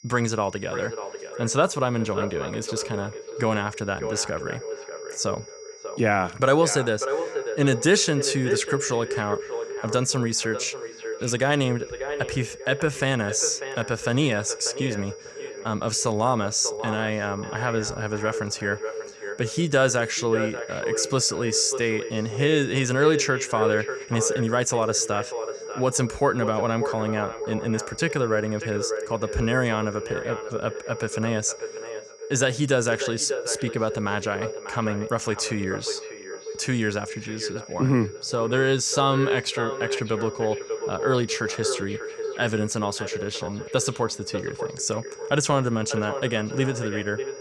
brings it all together. And so that's what I'm enjoying doing is just kind of going after that discovery. So, yeah. But I will say this. In addition to the scriptural account, I've done some research. there's a guy named Epiphanus Epiphanius, excuse me, um, of Salamis and I, um, I, have his, I have his reference here, but he does actually uh, explicitly state in his he's an early church father and, he's, and he writes a lot of stuff. what's important about what I'm calling out in, in this particular writing of his called the Panarion of, Epi, of Epiphanius, is that he does actually speak about the magi coming roughly two years two years after jesus was born mm-hmm. so there is some extra extra biblical uh, early church history evidence and also tradition that supports the two year thing so i just wanted to mention that again leave it to the reader